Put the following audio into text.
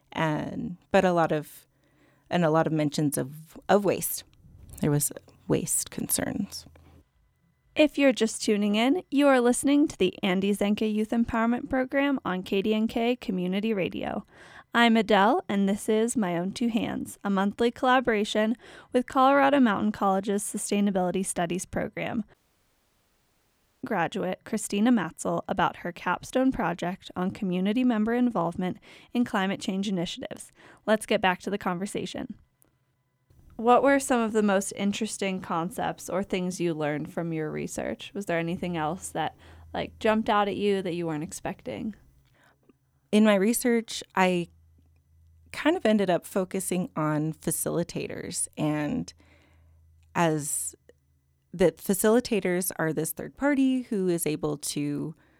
and but a lot of and a lot of mentions of of waste. There was. Waste concerns. If you're just tuning in, you are listening to the Andy Zenke Youth Empowerment Program on KDNK Community Radio. I'm Adele, and this is My Own Two Hands, a monthly collaboration with Colorado Mountain College's Sustainability Studies program. recent graduate Christina Matzel about her capstone project on community member involvement in climate change initiatives. Let's get back to the conversation what were some of the most interesting concepts or things you learned from your research was there anything else that like jumped out at you that you weren't expecting in my research I kind of ended up focusing on facilitators and as the facilitators are this third party who is able to